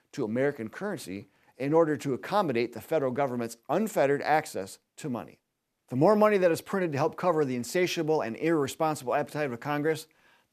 to American currency in order to accommodate the federal government's unfettered access to money. The more money that is printed to help cover the insatiable and irresponsible appetite of a Congress,